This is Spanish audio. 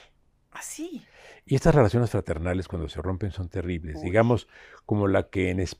Así. ¿Ah, y estas relaciones fraternales, cuando se rompen, son terribles. Uy. Digamos, como la que en